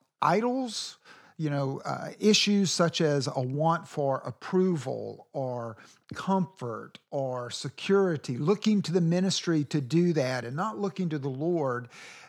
idols you know uh, issues such as a want for approval or comfort or security looking to the ministry to do that and not looking to the lord